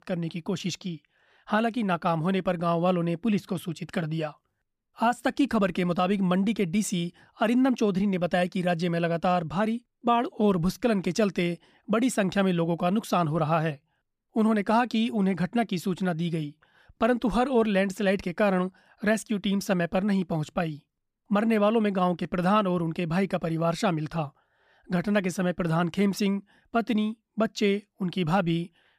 करने की कोशिश की हालांकि नाकाम होने पर गांव वालों ने पुलिस को सूचित कर दिया आज तक की खबर के मुताबिक मंडी के डीसी अरिंदम चौधरी ने बताया कि राज्य में लगातार भारी बाढ़ और भूस्खलन के चलते बड़ी संख्या में लोगों का नुकसान हो रहा है उन्होंने कहा कि उन्हें घटना की सूचना दी गई परंतु हर ओर लैंडस्लाइड के कारण रेस्क्यू टीम समय पर नहीं पहुंच पाई मरने वालों में गांव के प्रधान और उनके भाई का परिवार शामिल था घटना के समय प्रधान खेम सिंह पत्नी बच्चे उनकी भाभी